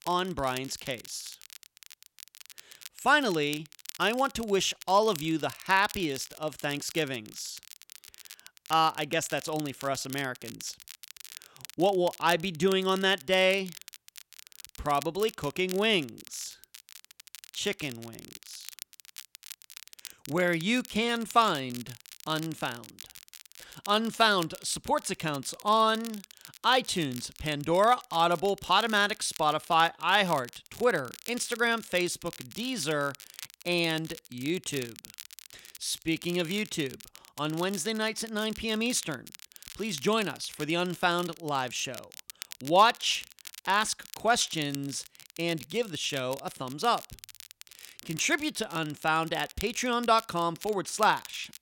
on Brian's case. Finally, I want to wish all of you the happiest of Thanksgivings. Uh, I guess that's only for us Americans. What will I be doing on that day? Probably cooking wings. Chicken wings. Where you can find Unfound. Unfound supports accounts on iTunes, Pandora, Audible, Podomatic, Spotify, iHeart, Twitter, Instagram, Facebook, Deezer, and YouTube. Speaking of YouTube, on Wednesday nights at nine PM Eastern, please join us for the Unfound live show. Watch Ask questions and give the show a thumbs up. Contribute to Unfound at patreon.com forward slash